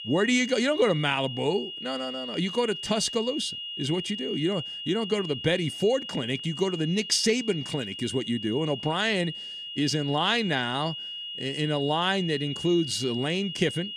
where do you go you don't go to malibu no no no no you go to tuscaloosa is what you do you don't you don't go to the betty ford clinic you go to the nick saban clinic is what you do and o'brien is in line now in a line that includes Lane Kiffin,